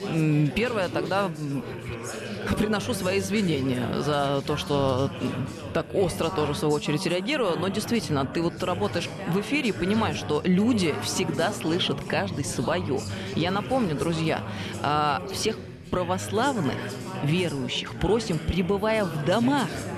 первое тогда приношу свои извинения за то, что так остро тоже, в свою очередь, реагирую, но действительно, ты вот работаешь в эфире и понимаешь, что люди всегда слышат каждый свое. Я напомню, друзья, всех православных верующих просим, пребывая в домах,